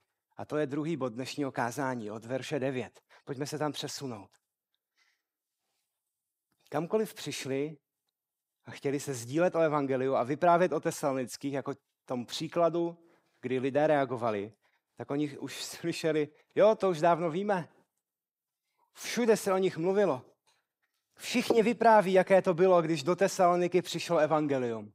A to je druhý bod dnešního kázání od verše 9. Pojďme se tam přesunout. Kamkoliv přišli a chtěli se sdílet o evangeliu a vyprávět o tesalnických, jako tom příkladu, kdy lidé reagovali, tak o nich už slyšeli, jo, to už dávno víme, všude se o nich mluvilo. Všichni vypráví, jaké to bylo, když do Tesaloniky přišlo evangelium.